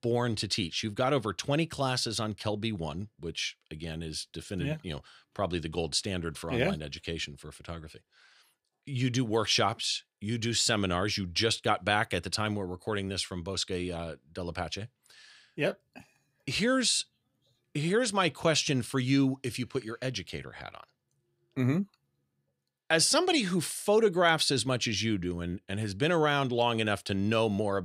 born to teach. You've got over 20 classes on Kelby One, which again is definitive, yeah. you know, probably the gold standard for online yeah. education for photography. You do workshops, you do seminars. You just got back at the time we're recording this from Bosque uh, de la Pache. Yep. Here's here's my question for you if you put your educator hat on. hmm. As somebody who photographs as much as you do and, and has been around long enough to know more